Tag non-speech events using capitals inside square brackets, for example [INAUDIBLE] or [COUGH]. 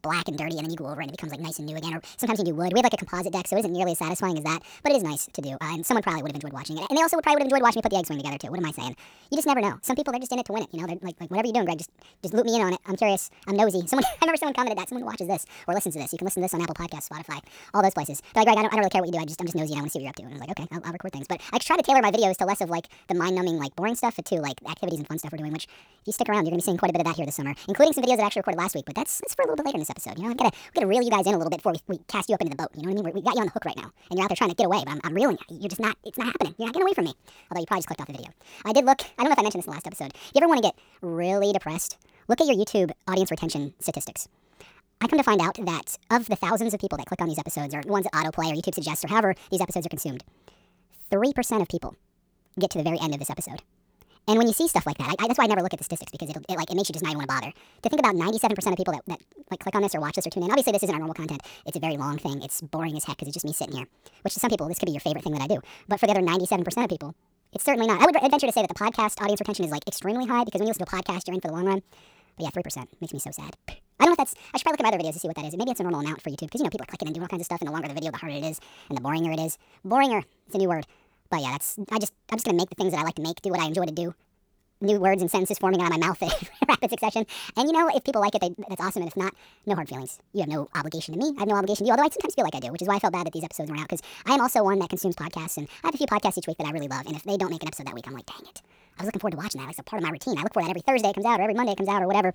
black and dirty, and then you go over and it becomes like nice and new again. Or sometimes you can do wood. We have like a composite deck, so it isn't nearly as satisfying as that, but it is nice to do. Uh, and someone probably would have enjoyed watching it, and they also would probably would have enjoyed watching me put the egg swing together too. What am I saying? you just never know. Some people they're just in it to win it. You know, they're like, like whatever you're doing, Greg, just, just loop me in on it. I'm curious. I'm nosy. Someone, [LAUGHS] I remember someone commented that someone watches this or listens to this. You can listen to this on Apple podcasts, Spotify, all those places. They're like, Greg, I don't, I don't really care what you do. I just, I'm just nosy and I want to see what you're up to. And I was like, okay, I'll, I'll record things. But I try to tailor my videos to less of like the mind numbing, like boring stuff but to like activities and fun stuff we're doing, which, if you stick around, you're going to be seeing quite a bit of that here this summer, including some videos that I actually recorded last week. But that's that's for a little bit later in this episode. You know, I've got to we got to reel you guys in a little bit before we we cast you up into the boat. You know what I mean? We we got you on the hook right now, and you're out there trying to get away, but I'm I'm reeling you. You're just not. It's not happening. You're not getting away from me. Although you probably just clicked off the video. I did look. I don't know if I mentioned this in the last episode. If you ever want to get really depressed, look at your YouTube audience retention statistics. I come to find out that of the thousands of people that click on these episodes or the ones that autoplay or YouTube suggests or however these episodes are consumed 3% of people get to the very end of this episode. And when you see stuff like that I, I that's why I never look at the statistics because it'll it like it makes you just not even want to bother to think about 97% of people that that like, click on this or watch this or tune in. Obviously, this isn't our normal content. It's a very long thing. It's boring as heck because it's just me sitting here, which to some people, this could be your favorite thing that I do. But for the other 97% of people, it's certainly not. I would re- venture to say that the podcast audience retention is like extremely high because when you listen to a podcast, you're in for the long run. But yeah, 3% makes me so sad. I don't know if that's I should probably look at my other videos to see what that is. Maybe it's a normal amount for YouTube, because you know people are clicking and doing all kinds of stuff, and the longer the video, the harder it is, and the boringer it is. Boringer, it's a new word. But yeah, that's I just I'm just gonna make the things that I like to make do what I enjoy to do. New words and sentences forming out of my mouth in [LAUGHS] rapid succession. And you know, if people like it, they that's awesome. And if not, no hard feelings you have no obligation to me i have no obligation to you although i sometimes feel like i do which is why i felt bad that these episodes weren't out cuz i am also one that consumes podcasts and i have a few podcasts each week that i really love and if they don't make an episode that week i'm like dang it i was looking forward to watching that like so part of my routine i look for that every thursday it comes out or every monday it comes out or whatever